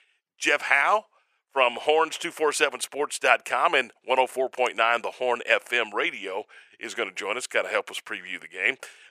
Jeff Howe from horns247sports.com and 104.9 The Horn FM Radio is going to join us, Got to help us preview the game.